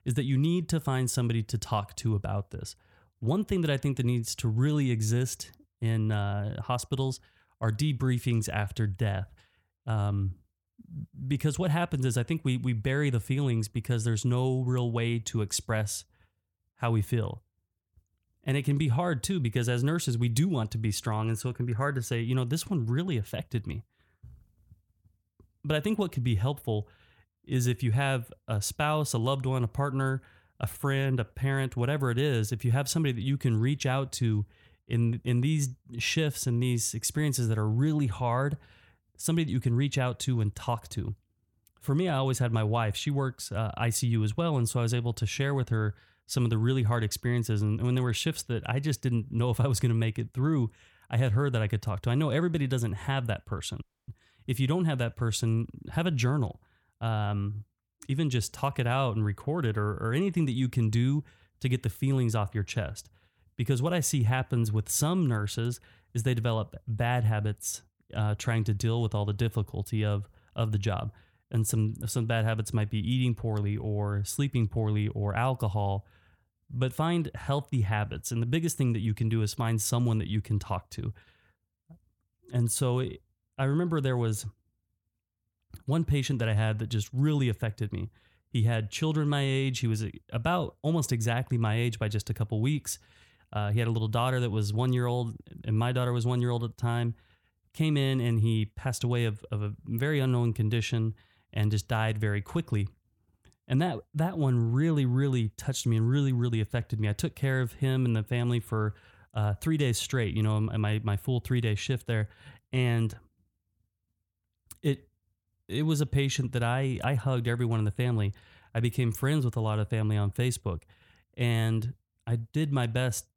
is that you need to find somebody to talk to about this one thing that i think that needs to really exist in uh, hospitals are debriefings after death um because what happens is i think we we bury the feelings because there's no real way to express how we feel. And it can be hard too because as nurses we do want to be strong and so it can be hard to say, you know, this one really affected me. But i think what could be helpful is if you have a spouse, a loved one, a partner, a friend, a parent, whatever it is, if you have somebody that you can reach out to in in these shifts and these experiences that are really hard, Somebody that you can reach out to and talk to. For me, I always had my wife. She works uh, ICU as well. And so I was able to share with her some of the really hard experiences. And when there were shifts that I just didn't know if I was going to make it through, I had her that I could talk to. I know everybody doesn't have that person. If you don't have that person, have a journal. Um, even just talk it out and record it or, or anything that you can do to get the feelings off your chest. Because what I see happens with some nurses is they develop bad habits. Uh, trying to deal with all the difficulty of of the job, and some some bad habits might be eating poorly or sleeping poorly or alcohol, but find healthy habits. And the biggest thing that you can do is find someone that you can talk to. And so it, I remember there was one patient that I had that just really affected me. He had children my age. He was about almost exactly my age by just a couple weeks. Uh, he had a little daughter that was one year old, and my daughter was one year old at the time came in and he passed away of, of a very unknown condition and just died very quickly and that, that one really really touched me and really really affected me i took care of him and the family for uh, three days straight you know my, my full three day shift there and it, it was a patient that I, I hugged everyone in the family i became friends with a lot of family on facebook and i did my best